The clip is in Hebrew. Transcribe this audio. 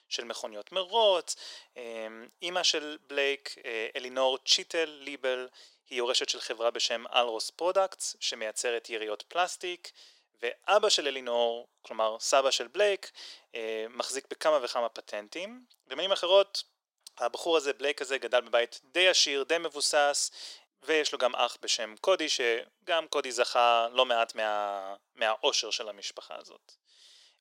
של מכוניות מרוץ. Uh, אמא של בלייק, uh, אלינור צ'יטל ליבל, היא יורשת של חברה בשם אלרוס פרודקטס, שמייצרת יריות פלסטיק. ואבא של אלינור, כלומר סבא של בלייק, uh, מחזיק בכמה וכמה פטנטים. במילים אחרות, הבחור הזה, בלייק הזה, גדל בבית די עשיר, די מבוסס, ויש לו גם אח בשם קודי, שגם קודי זכה לא מעט מהאושר של המשפחה הזאת.